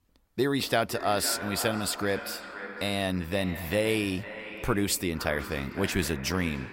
they reached out to us and we sent them a script and then they produced the entire thing, which was a dream.